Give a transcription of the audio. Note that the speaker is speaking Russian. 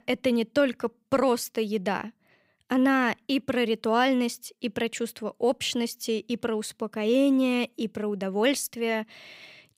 это не только просто еда. Она и про ритуальность, и про чувство общности, и про успокоение, и про удовольствие,